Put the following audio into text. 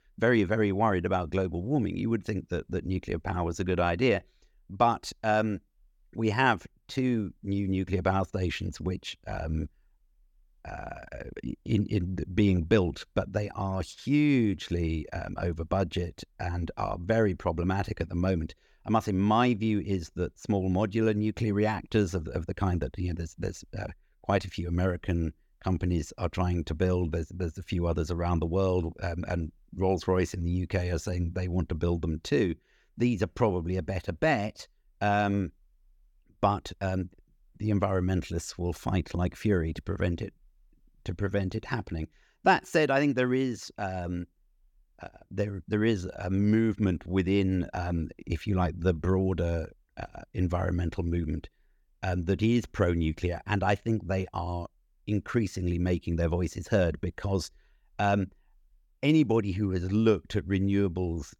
very very worried about global warming, you would think that that nuclear power was a good idea, but um, we have. Two new nuclear power stations, which um, uh, in, in being built, but they are hugely um, over budget and are very problematic at the moment. I must say, my view is that small modular nuclear reactors of, of the kind that, you know, there's, there's uh, quite a few American companies are trying to build. There's, there's a few others around the world, um, and Rolls Royce in the UK are saying they want to build them too. These are probably a better bet. Um, but um, the environmentalists will fight like fury to prevent it to prevent it happening. That said, I think there is um, uh, there there is a movement within, um, if you like, the broader uh, environmental movement um, that is pro nuclear, and I think they are increasingly making their voices heard because um, anybody who has looked at renewables